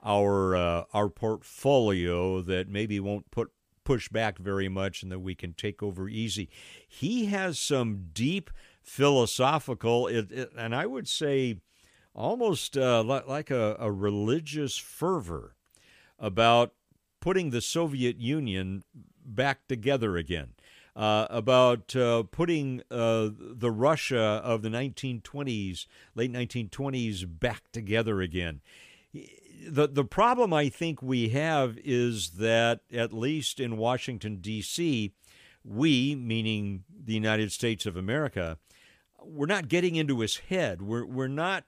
our, uh, our portfolio that maybe won't put push back very much and that we can take over easy. He has some deep philosophical it, it, and I would say almost uh, li- like a, a religious fervor about putting the Soviet Union back together again, uh, about uh, putting uh, the Russia of the 1920s, late 1920s back together again. The, the problem I think we have is that, at least in Washington, D.C., we, meaning the United States of America, we're not getting into his head. We're, we're not